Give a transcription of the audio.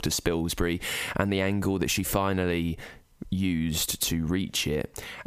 spillsbury and the angle that she finally used to reach it